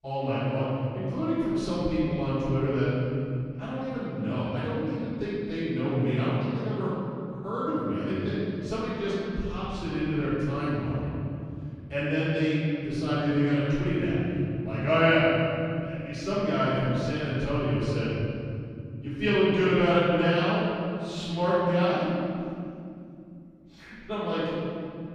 All night long, including from some people on Twitter that I don't even know. I don't even think they know me. I don't think they've ever heard of me. I think that somebody just pops it into their timeline and then they decide they, they got to tweet it at me. Like, oh, yeah. Some guy from San Antonio said, You feeling good about it now, smart guy? And I'm like,